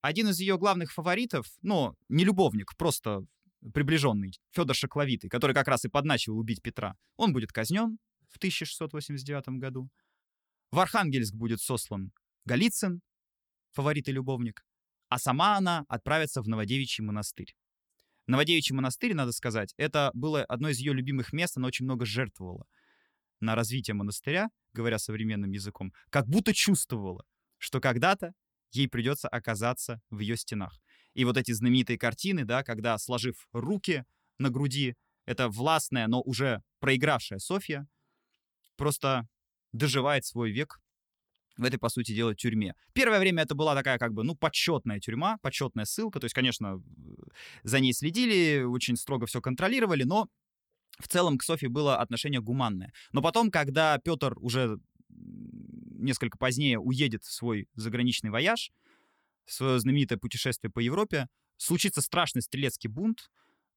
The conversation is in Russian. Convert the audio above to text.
Один из ее главных фаворитов, но не любовник, просто приближенный, Федор Шакловитый, который как раз и подначил убить Петра, он будет казнен в 1689 году. В Архангельск будет сослан Голицын, фаворит и любовник, а сама она отправится в Новодевичий монастырь. Новодевичий монастырь, надо сказать, это было одно из ее любимых мест, она очень много жертвовала на развитие монастыря, говоря современным языком, как будто чувствовала, что когда-то ей придется оказаться в ее стенах. И вот эти знаменитые картины, да, когда, сложив руки на груди, это властная, но уже проигравшая Софья просто доживает свой век в этой, по сути, делать тюрьме. Первое время это была такая, как бы, ну, почетная тюрьма, почетная ссылка. То есть, конечно, за ней следили, очень строго все контролировали, но в целом к Софи было отношение гуманное. Но потом, когда Петр уже несколько позднее уедет в свой заграничный вояж, в свое знаменитое путешествие по Европе, случится страшный стрелецкий бунт.